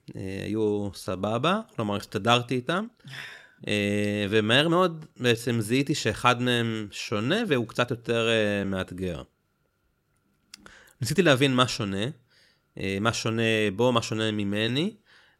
היו סבבה, כלומר, הסתדרתי איתם, ומהר מאוד בעצם זיהיתי שאחד מהם שונה והוא קצת יותר מאתגר. ניסיתי להבין מה שונה, מה שונה בו, מה שונה ממני,